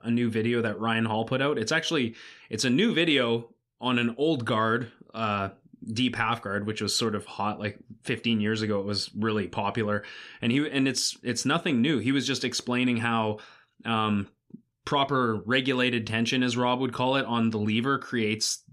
a new video that ryan hall put out it's actually it's a new video on an old guard uh, deep half guard which was sort of hot like 15 years ago it was really popular and he and it's it's nothing new he was just explaining how um, proper regulated tension as rob would call it on the lever creates